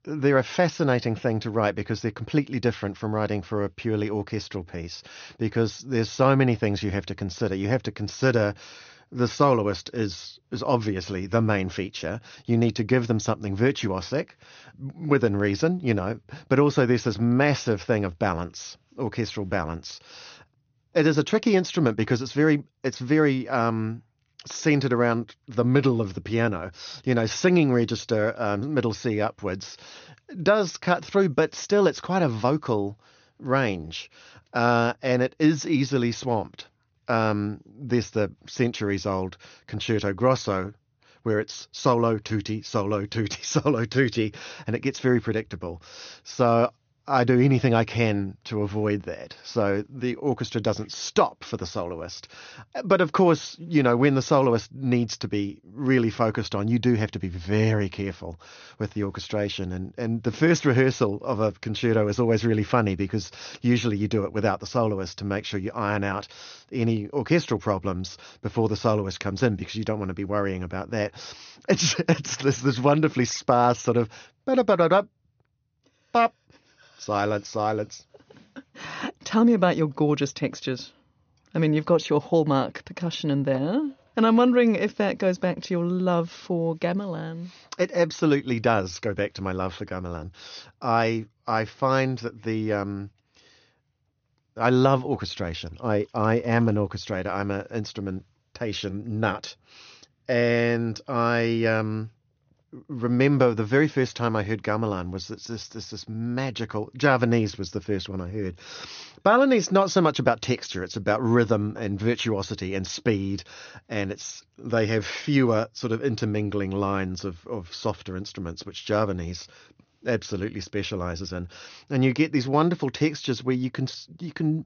they're a fascinating thing to write because they're completely different from writing for a purely orchestral piece because there's so many things you have to consider. You have to consider the soloist is, is obviously the main feature. You need to give them something virtuosic within reason, you know. But also, there's this massive thing of balance, orchestral balance. It is a tricky instrument because it's very, it's very um, centered around the middle of the piano. You know, singing register, um, middle C upwards, does cut through, but still, it's quite a vocal range uh, and it is easily swamped. Um, there's the centuries-old concerto grosso, where it's solo tutti, solo tutti, solo tutti, and it gets very predictable. So. I do anything I can to avoid that, so the orchestra doesn't stop for the soloist. But of course, you know when the soloist needs to be really focused on, you do have to be very careful with the orchestration. And and the first rehearsal of a concerto is always really funny because usually you do it without the soloist to make sure you iron out any orchestral problems before the soloist comes in, because you don't want to be worrying about that. It's it's this, this wonderfully sparse sort of ba ba Silence, silence. Tell me about your gorgeous textures. I mean, you've got your hallmark percussion in there, and I'm wondering if that goes back to your love for gamelan. It absolutely does go back to my love for gamelan. I I find that the um, I love orchestration. I I am an orchestrator. I'm an instrumentation nut, and I. Um, Remember the very first time I heard gamelan was this this this magical javanese was the first one I heard balinese not so much about texture it's about rhythm and virtuosity and speed and it's they have fewer sort of intermingling lines of, of softer instruments which javanese absolutely specialises in and you get these wonderful textures where you can you can